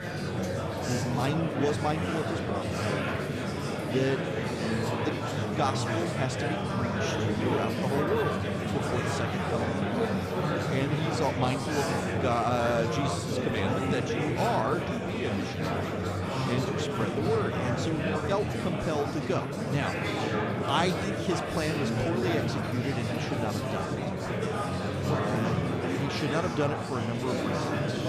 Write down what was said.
his mind was mindful of this prophecy that the gospel has to be preached throughout the whole world before the second coming can happen. And he's mindful of uh, Jesus' commandment that you are to be a missionary and to spread the word. And so he felt compelled to go. Now, I think his plan was poorly executed and he should not have done it. Uh, he should not have done it for a number of reasons.